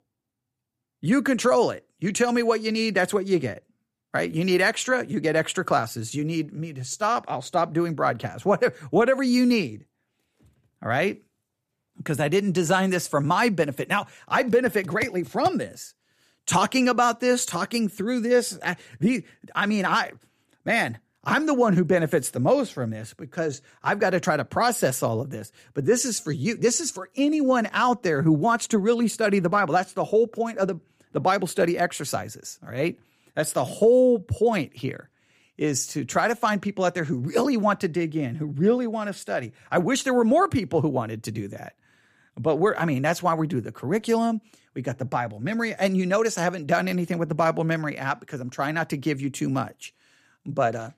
you control it you tell me what you need that's what you get right you need extra you get extra classes you need me to stop i'll stop doing broadcast whatever you need all right because i didn't design this for my benefit now i benefit greatly from this talking about this talking through this i mean i man I'm the one who benefits the most from this because I've got to try to process all of this. But this is for you. This is for anyone out there who wants to really study the Bible. That's the whole point of the the Bible study exercises, all right? That's the whole point here is to try to find people out there who really want to dig in, who really want to study. I wish there were more people who wanted to do that. But we're I mean, that's why we do the curriculum. We got the Bible memory and you notice I haven't done anything with the Bible memory app because I'm trying not to give you too much. But uh